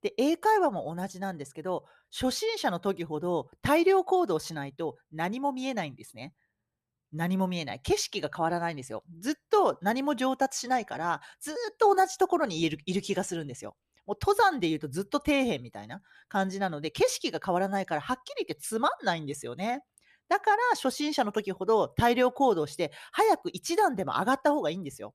で、英会話も同じなんですけど、初心者の時ほど大量行動しないと何も見えないんですね。何も見えない。景色が変わらないんですよ。ずっと何も上達しないから、ずっと同じところにいる,いる気がするんですよ。もう登山で言うとずっと底辺みたいな感じなので、景色が変わらないから、はっきり言ってつまんないんですよね。だから初心者の時ほど大量行動して、早く一段でも上がった方がいいんですよ